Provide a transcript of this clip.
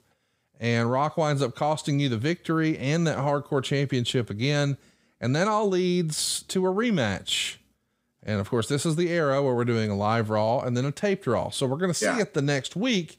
and Rock winds up costing you the victory and that hardcore championship again. And then all leads to a rematch. And of course, this is the era where we're doing a live Raw and then a taped Raw. So we're going to yeah. see it the next week,